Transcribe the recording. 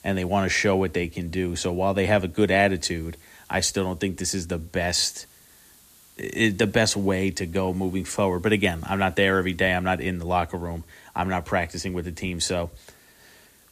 and they want to show what they can do so while they have a good attitude i still don't think this is the best the best way to go moving forward but again i'm not there every day i'm not in the locker room i'm not practicing with the team so